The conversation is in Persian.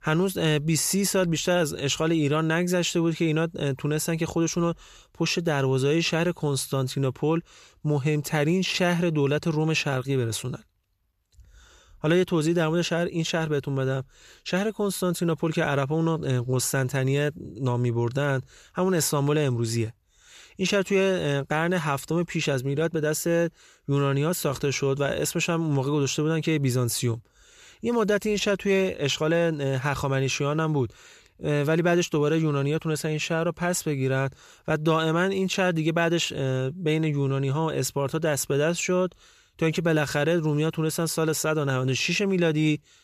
هنوز 20 بی سال بیشتر از اشغال ایران نگذشته بود که اینا تونستن که خودشون رو پشت دروازه شهر کنستانتینوپل مهمترین شهر دولت روم شرقی برسونن حالا یه توضیح در مورد شهر این شهر بهتون بدم شهر کنستانتیناپل که عربا اون قسطنطنیه نام می‌بردن همون استانبول امروزیه این شهر توی قرن هفتم پیش از میلاد به دست یونانی ها ساخته شد و اسمش هم موقع گذاشته بودن که بیزانسیوم. یه مدت این شهر توی اشغال هخامنشیان هم بود ولی بعدش دوباره یونانی ها تونستن این شهر رو پس بگیرن و دائما این شهر دیگه بعدش بین یونانی ها و اسپارت ها دست به دست شد تا اینکه بالاخره رومیا تونستن سال 196 میلادی